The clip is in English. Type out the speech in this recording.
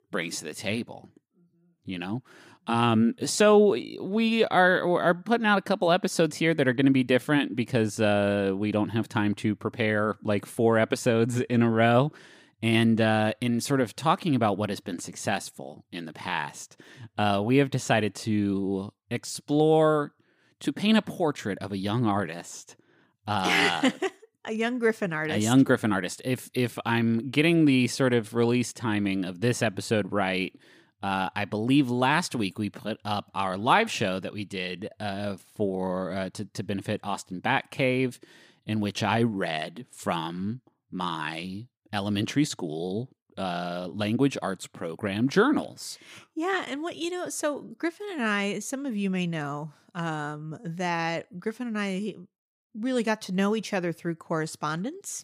brings to the table you know, um, So we are are putting out a couple episodes here that are going to be different because uh, we don't have time to prepare like four episodes in a row. And uh, in sort of talking about what has been successful in the past, uh, we have decided to explore to paint a portrait of a young artist, uh, a young griffin artist, a young griffin artist. If if I'm getting the sort of release timing of this episode right. Uh, I believe last week we put up our live show that we did uh, for uh, to, to benefit Austin Batcave, in which I read from my elementary school uh, language arts program journals. Yeah, and what you know, so Griffin and I—some of you may know—that um, Griffin and I really got to know each other through correspondence.